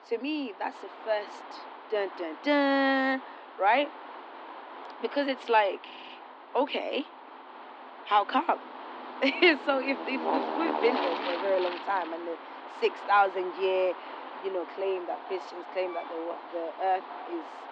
To me, that's the first dun, dun, dun, right, because it's like, okay, how come? so if, if if we've been here for a very long time and the six thousand year, you know, claim that Christians claim that the the Earth is